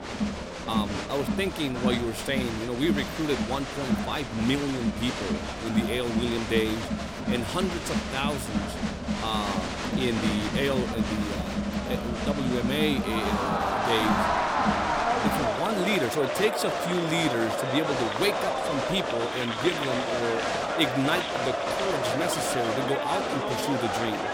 um, I was thinking while you were saying, you know, we recruited 1.5 million people in the Ale William days, and hundreds of thousands. Uh, in the, AL, in the um, WMA days, it's one leader. So it takes a few leaders to be able to wake up some people and give them or ignite the courage necessary to go out and pursue the dreams.